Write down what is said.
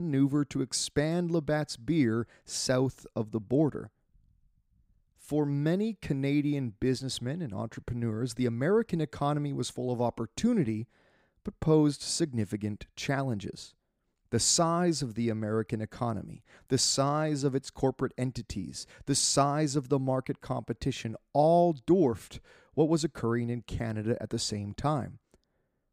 to expand Labatt's beer south of the border. For many Canadian businessmen and entrepreneurs, the American economy was full of opportunity, but posed significant challenges. The size of the American economy, the size of its corporate entities, the size of the market competition all dwarfed what was occurring in Canada at the same time.